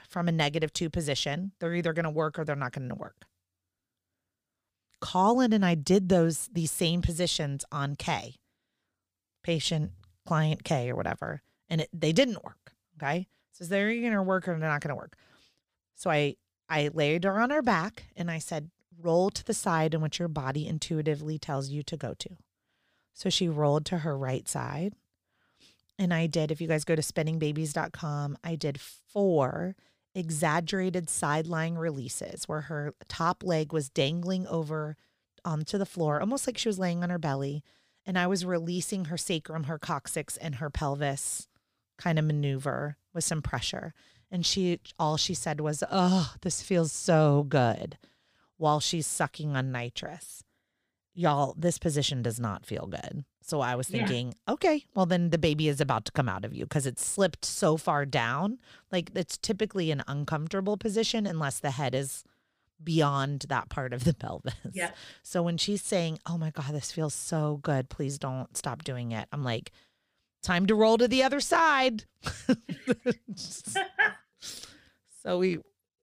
from a negative two position? They're either gonna work or they're not gonna work." Colin and I did those these same positions on K, patient client K or whatever, and it, they didn't work. Okay, so they're either gonna work or they're not gonna work. So, I, I laid her on her back and I said, Roll to the side in which your body intuitively tells you to go to. So, she rolled to her right side. And I did, if you guys go to spinningbabies.com, I did four exaggerated sideline releases where her top leg was dangling over onto the floor, almost like she was laying on her belly. And I was releasing her sacrum, her coccyx, and her pelvis kind of maneuver with some pressure. And she, all she said was, oh, this feels so good while she's sucking on nitrous. Y'all, this position does not feel good. So I was thinking, yeah. okay, well, then the baby is about to come out of you because it's slipped so far down. Like it's typically an uncomfortable position unless the head is beyond that part of the pelvis. Yeah. So when she's saying, oh my God, this feels so good. Please don't stop doing it. I'm like, time to roll to the other side. So we